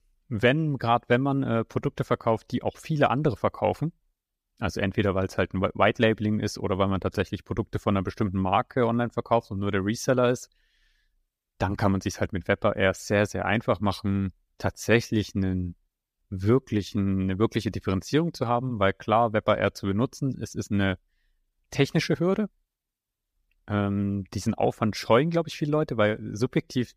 Wenn gerade wenn man äh, Produkte verkauft, die auch viele andere verkaufen, also entweder weil es halt ein White Labeling ist oder weil man tatsächlich Produkte von einer bestimmten Marke online verkauft und nur der Reseller ist, dann kann man sich halt mit WebAR sehr sehr einfach machen, tatsächlich einen wirklich eine, eine wirkliche Differenzierung zu haben, weil klar, WebAR zu benutzen, es ist eine technische Hürde. Ähm, diesen Aufwand scheuen, glaube ich, viele Leute, weil subjektiv